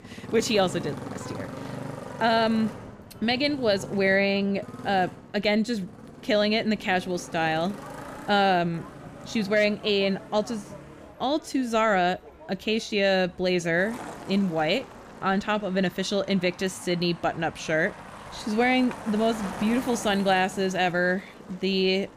which he also did last year. Um, Megan was wearing, uh, again, just killing it in the casual style. Um, she was wearing an all Altuz- to Zara Acacia blazer in white on top of an official Invictus Sydney button up shirt. She's wearing the most beautiful sunglasses ever, the